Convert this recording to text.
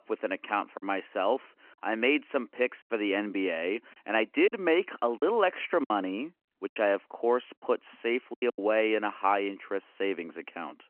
with an account for myself. I made some picks for the NBA, and I did make a little extra money, which I, of course, put safely away in a high interest savings account